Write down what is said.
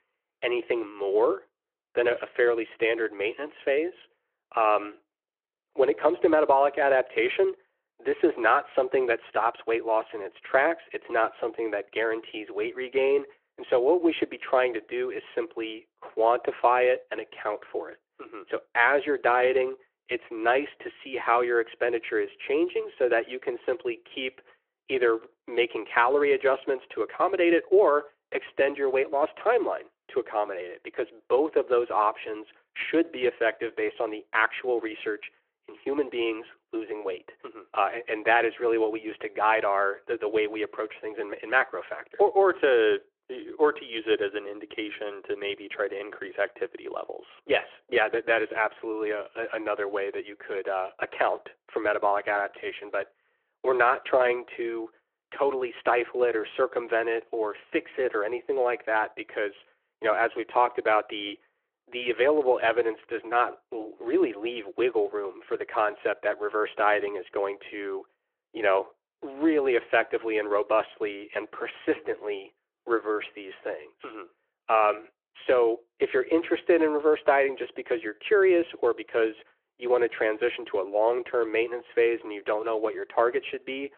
anything more than a, a fairly standard maintenance phase. Um, when it comes to metabolic adaptation, this is not something that stops weight loss in its tracks. It's not something that guarantees weight regain. And so, what we should be trying to do is simply quantify it and account for it. Mm-hmm. So, as you're dieting, it's nice to see how your expenditure is changing so that you can simply keep either making calorie adjustments to accommodate it or extend your weight loss timeline to accommodate it because both of those options should be effective based on the actual research in human beings losing weight mm-hmm. uh, and that is really what we use to guide our the, the way we approach things in, in macro factor or, or to or to use it as an indication to maybe try to increase activity levels. Yes, yeah, that that is absolutely a, a, another way that you could uh, account for metabolic adaptation, but we're not trying to totally stifle it or circumvent it or fix it or anything like that because, you know, as we've talked about the the available evidence does not really leave wiggle room for the concept that reverse dieting is going to, you know, really effectively and robustly and persistently reverse these things mm-hmm. um, so if you're interested in reverse dieting just because you're curious or because you want to transition to a long-term maintenance phase and you don't know what your target should be